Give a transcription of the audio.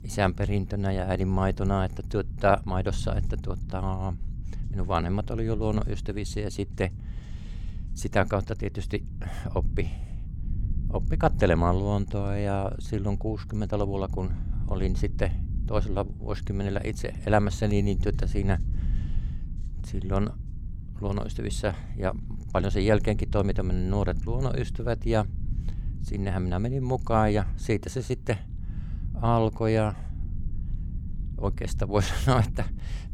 isän perintönä ja äidin maitona, että tuottaa maidossa, että tuota, minun vanhemmat oli jo luonnoystävissä ja sitten sitä kautta tietysti oppi, oppi kattelemaan luontoa ja silloin 60-luvulla, kun olin sitten toisella vuosikymmenellä itse elämässä niin, niin siinä silloin luonnoystävissä ja paljon sen jälkeenkin toimi nuoret luonnoystävät ja sinnehän minä menin mukaan ja siitä se sitten alkoja, ja oikeastaan voi sanoa, että